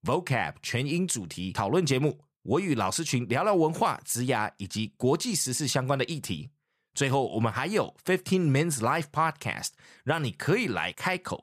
；Vocab 全英主题讨论节目，我与老师群聊聊文化、职涯以及国际时事相关的议题。最后，我们还有 Fifteen Men's Life Podcast，让你可以来开口